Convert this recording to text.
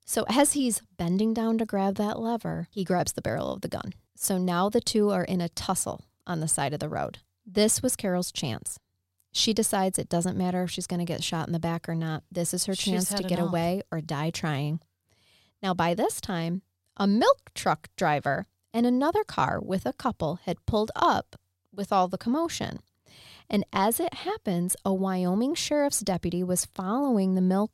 so as he's bending down to grab that lever he grabs the barrel of the gun so now the two are in a tussle on the side of the road. This was Carol's chance. She decides it doesn't matter if she's going to get shot in the back or not. This is her she's chance to enough. get away or die trying. Now by this time, a milk truck driver and another car with a couple had pulled up with all the commotion. And as it happens, a Wyoming sheriff's deputy was following the